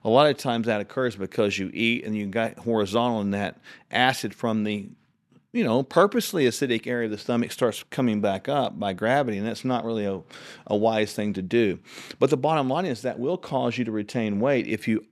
a lot of times that occurs because you eat and you got horizontal in that acid from the. You know, purposely acidic area of the stomach starts coming back up by gravity, and that's not really a, a wise thing to do. But the bottom line is that will cause you to retain weight. If you